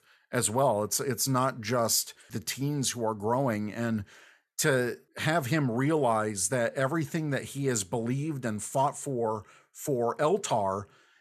as well it's it's not just the teens who are growing and to have him realize that everything that he has believed and fought for for eltar